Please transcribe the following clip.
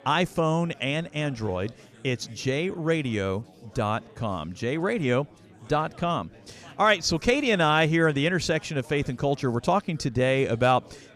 iphone and android it's jradio.com jradio Dot com. All right, so Katie and I here at the Intersection of Faith and Culture, we're talking today about